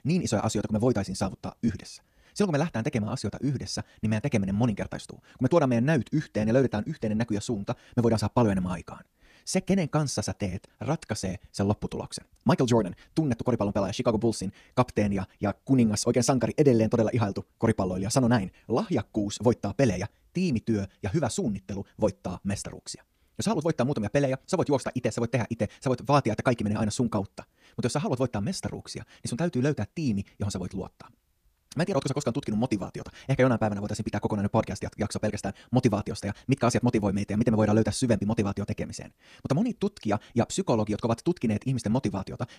niin isoja asioita, kuin me voitaisiin saavuttaa yhdessä. Silloin kun me lähtään tekemään asioita yhdessä, niin meidän tekeminen moninkertaistuu. Kun me tuodaan meidän näyt yhteen ja löydetään yhteinen näkyjä suunta, me voidaan saada paljon enemmän aikaan. Se, kenen kanssa sä teet, ratkaisee sen lopputuloksen. Michael Jordan, tunnettu koripallon pelaaja, Chicago Bullsin kapteeni ja kuningas, oikein sankari, edelleen todella ihailtu koripalloilija, sanoi näin: lahjakkuus voittaa pelejä, tiimityö ja hyvä suunnittelu voittaa mestaruuksia. Jos haluat voittaa muutamia pelejä, sä voit juosta itse, sä voit tehdä itse, sä voit vaatia, että kaikki menee aina sun kautta. Mutta jos sä haluat voittaa mestaruuksia, niin sun täytyy löytää tiimi, johon sä voit luottaa. Mä en tiedä, ootko sä koskaan tutkinut motivaatiota. Ehkä jonain päivänä voitaisiin pitää kokonainen podcast-jakso pelkästään motivaatiosta ja mitkä asiat motivoi meitä ja miten me voidaan löytää syvempi motivaatio tekemiseen. Mutta moni tutkija ja psykologi, jotka ovat tutkineet ihmisten motivaatiota,